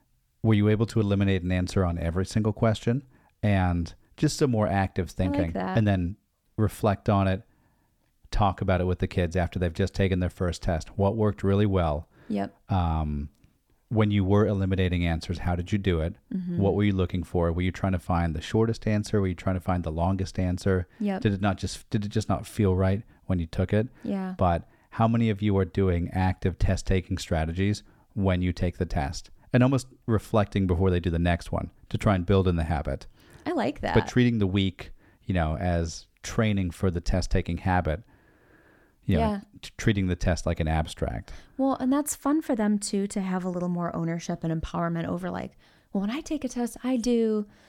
were you able to eliminate an answer on every single question and just some more active thinking like and then reflect on it talk about it with the kids after they've just taken their first test what worked really well yep um, when you were eliminating answers how did you do it mm-hmm. what were you looking for were you trying to find the shortest answer were you trying to find the longest answer yep. did it not just did it just not feel right when you took it yeah but how many of you are doing active test taking strategies when you take the test and almost reflecting before they do the next one to try and build in the habit I like that. But treating the week, you know, as training for the test taking habit, you know, yeah. t- treating the test like an abstract. Well, and that's fun for them too, to have a little more ownership and empowerment over like, well, when I take a test, I do,